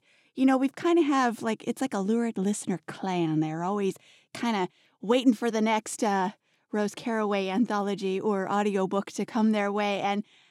you know, we've kind of have like, it's like a lurid listener clan. They're always kind of waiting for the next uh, Rose Caraway anthology or audiobook to come their way. And